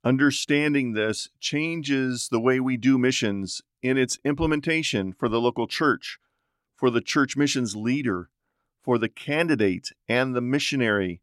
Understanding this changes the way we do missions in its implementation for the local church. For the church missions leader, for the candidate and the missionary,